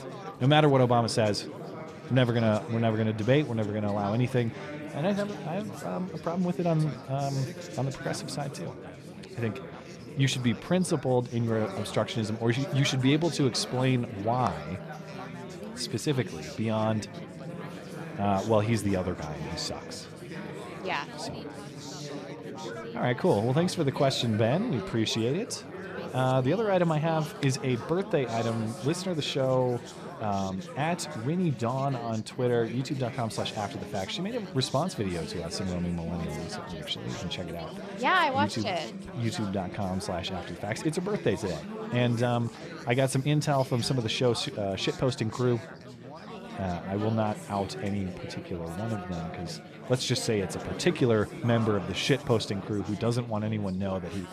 with no matter what Obama says, never going to we're never going to debate. We're never going to allow anything. And I have, I have um, a problem with it on um, on the progressive side, too. I think you should be principled in your obstructionism or you should be able to explain why. Specifically, beyond, uh, well, he's the other guy and he sucks, yeah. So, all right, cool. Well, thanks for the question, Ben. We appreciate it. Uh, the other item I have is a birthday item, listener of the show um at Rini dawn on twitter youtube.com slash after the facts she made a response video to us in roaming millennial recently actually you can check it out yeah i watched YouTube, it youtubecom slash after the facts it's a birthday today and um i got some intel from some of the show uh shitposting crew uh i will not out any particular one of them because let's just say it's a particular member of the shit posting crew who doesn't want anyone know that he